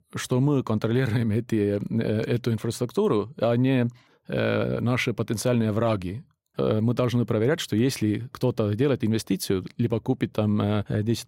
что мы контролируем эти, эту инфраструктуру, а не наши потенциальные враги. Мы должны проверять, что если кто-то делает инвестицию, либо купит там